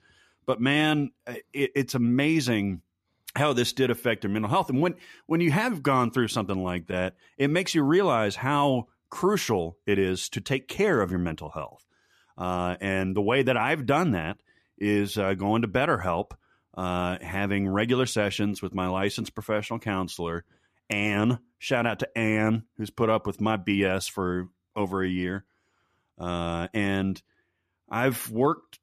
But man, it, it's amazing how this did affect your mental health. And when, when you have gone through something like that, it makes you realize how crucial it is to take care of your mental health. Uh, and the way that I've done that is uh, going to BetterHelp. Uh, having regular sessions with my licensed professional counselor, Ann. Shout out to Ann, who's put up with my BS for over a year. Uh, and I've worked